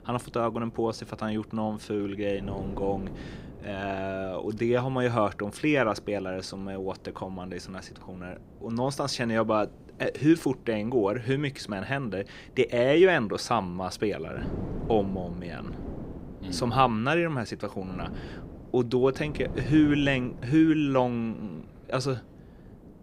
han har fått ögonen på sig för att han har gjort någon ful grej någon gång. Eh, och det har man ju hört om flera spelare som är återkommande i sådana här situationer. Och någonstans känner jag bara, eh, hur fort det än går, hur mycket som än händer, det är ju ändå samma spelare om och om igen. Mm. Som hamnar i de här situationerna. Och då tänker jag, hur, län, hur lång... Alltså,